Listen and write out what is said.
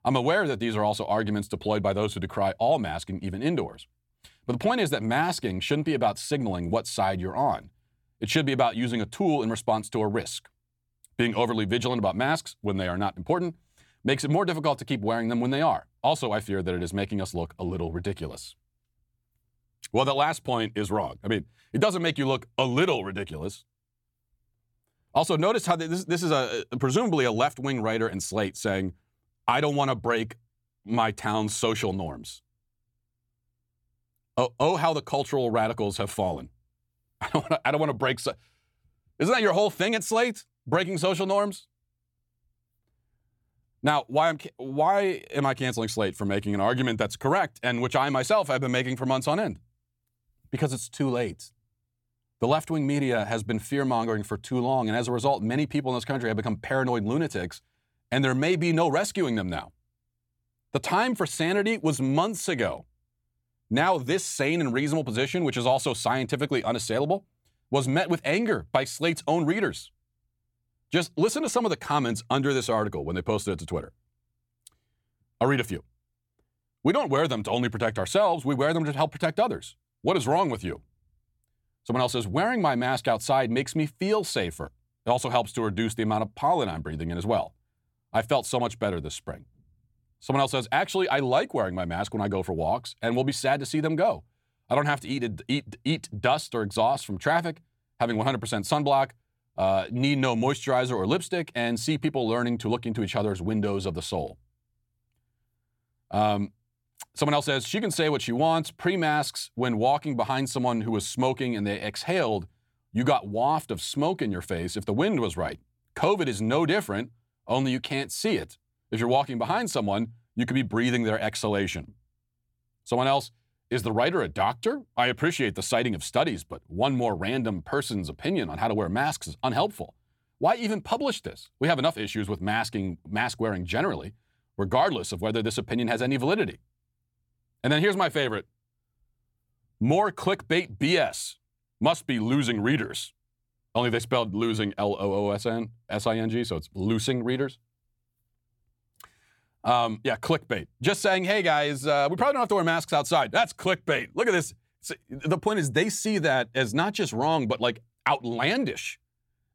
I'm aware that these are also arguments deployed by those who decry all masking, even indoors. But the point is that masking shouldn't be about signaling what side you're on. It should be about using a tool in response to a risk. Being overly vigilant about masks when they are not important makes it more difficult to keep wearing them when they are. Also, I fear that it is making us look a little ridiculous. Well, that last point is wrong. I mean, it doesn't make you look a little ridiculous. Also, notice how this, this is a presumably a left-wing writer in Slate saying, "I don't want to break my town's social norms." Oh, oh, how the cultural radicals have fallen! I don't want to break. So-. Isn't that your whole thing at Slate, breaking social norms? Now, why, I'm, why am I canceling Slate for making an argument that's correct and which I myself have been making for months on end? Because it's too late. The left wing media has been fear mongering for too long, and as a result, many people in this country have become paranoid lunatics, and there may be no rescuing them now. The time for sanity was months ago. Now, this sane and reasonable position, which is also scientifically unassailable, was met with anger by Slate's own readers. Just listen to some of the comments under this article when they posted it to Twitter. I'll read a few. We don't wear them to only protect ourselves, we wear them to help protect others. What is wrong with you? Someone else says, wearing my mask outside makes me feel safer. It also helps to reduce the amount of pollen I'm breathing in as well. I felt so much better this spring. Someone else says, actually, I like wearing my mask when I go for walks and will be sad to see them go. I don't have to eat eat, eat dust or exhaust from traffic, having 100% sunblock, uh, need no moisturizer or lipstick, and see people learning to look into each other's windows of the soul. Um, Someone else says, she can say what she wants. Pre masks, when walking behind someone who was smoking and they exhaled, you got waft of smoke in your face if the wind was right. COVID is no different, only you can't see it. If you're walking behind someone, you could be breathing their exhalation. Someone else, is the writer a doctor? I appreciate the citing of studies, but one more random person's opinion on how to wear masks is unhelpful. Why even publish this? We have enough issues with masking, mask wearing generally, regardless of whether this opinion has any validity. And then here's my favorite. More clickbait BS must be losing readers. Only they spelled losing L-O-O-S-N-S-I-N-G, so it's loosing readers. Um, yeah, clickbait. Just saying, hey guys, uh, we probably don't have to wear masks outside. That's clickbait. Look at this. The point is they see that as not just wrong, but like outlandish.